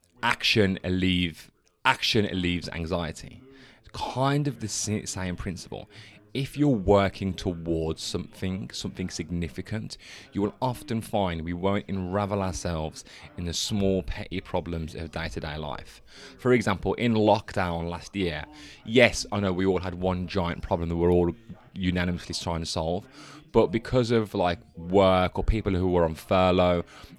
action leave, action leaves anxiety. Kind of the same principle. If you're working towards something, something significant, you will often find we won't unravel ourselves in the small petty problems of day to day life. For example, in lockdown last year, yes, I know we all had one giant problem that we're all unanimously trying to solve, but because of like work or people who were on furlough